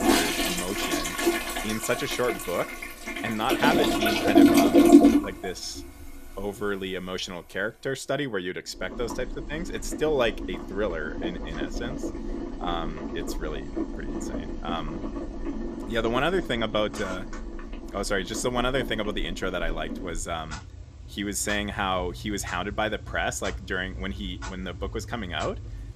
emotion in such a short book and not have it be kind of um like this overly emotional character study where you'd expect those types of things it's still like a thriller in in essence um it's really pretty insane um yeah the one other thing about uh Oh sorry just the one other thing about the intro that I liked was um he was saying how he was hounded by the press like during when he when the book was coming out